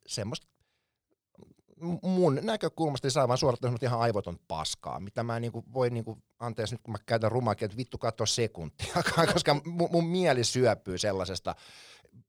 semmoista mun näkökulmasta saa vaan ihan aivoton paskaa, mitä mä niinku voi niinku, anteeksi nyt kun mä käytän rumaakin, että vittu katso sekuntia, koska mun, mun, mieli syöpyy sellaisesta